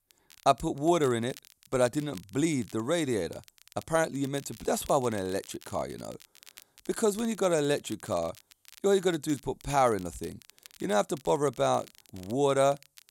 I put water in it, but I didn't bleed the radiator. Apparently, you meant to. But that's why I want an electric car, you know. Because when you've got an electric car, all you got to do is put power in the thing. You don't have to bother about water,